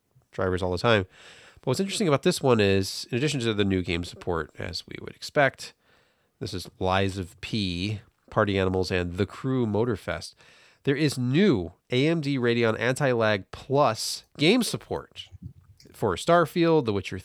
drivers all the time. But what's interesting about this one is in addition to the new game support, as we would expect, this is Lies of P, Party Animals, and The Crew Motorfest, there is new AMD Radeon Anti-Lag Plus game support. For Starfield, The Witcher